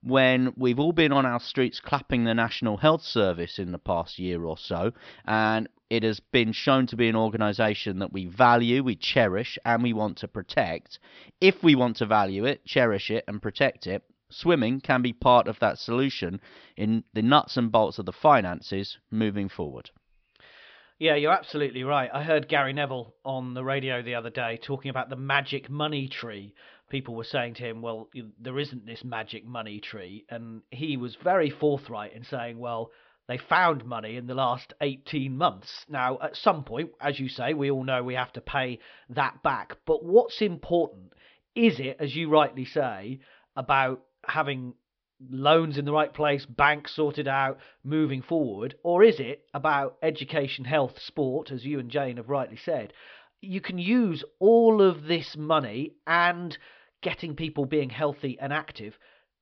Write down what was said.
when we've all been on our streets clapping the National Health Service in the past year or so, and it has been shown to be an organisation that we value, we cherish, and we want to protect, if we want to value it, cherish it, and protect it, swimming can be part of that solution in the nuts and bolts of the finances moving forward. Yeah, you're absolutely right. I heard Gary Neville on the radio the other day talking about the magic money tree. People were saying to him, Well, there isn't this magic money tree. And he was very forthright in saying, Well, they found money in the last 18 months. Now, at some point, as you say, we all know we have to pay that back. But what's important is it, as you rightly say, about having loans in the right place, banks sorted out, moving forward? Or is it about education, health, sport, as you and Jane have rightly said? You can use all of this money and. Getting people being healthy and active